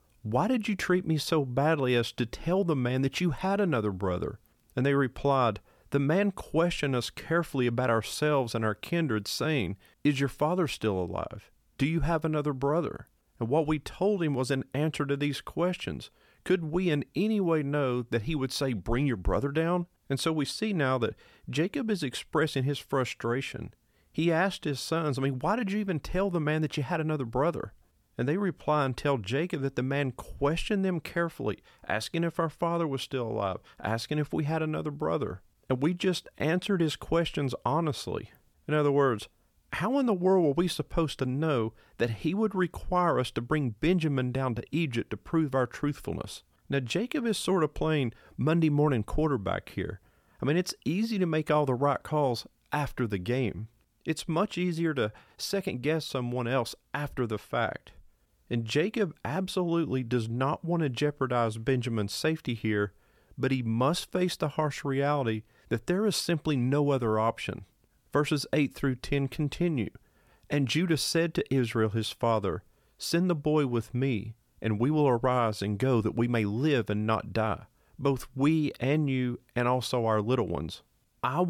Why did you treat me so badly as to tell the man that you had another brother? And they replied, The man questioned us carefully about ourselves and our kindred, saying, Is your father still alive? Do you have another brother? And what we told him was an answer to these questions. Could we in any way know that he would say, Bring your brother down? And so we see now that Jacob is expressing his frustration. He asked his sons, I mean, why did you even tell the man that you had another brother? And they reply and tell Jacob that the man questioned them carefully, asking if our father was still alive, asking if we had another brother. And we just answered his questions honestly. In other words, how in the world were we supposed to know that he would require us to bring Benjamin down to Egypt to prove our truthfulness? Now, Jacob is sort of playing Monday morning quarterback here. I mean, it's easy to make all the right calls after the game. It's much easier to second guess someone else after the fact. And Jacob absolutely does not want to jeopardize Benjamin's safety here, but he must face the harsh reality that there is simply no other option. Verses 8 through 10 continue And Judah said to Israel his father, Send the boy with me, and we will arise and go that we may live and not die, both we and you, and also our little ones. I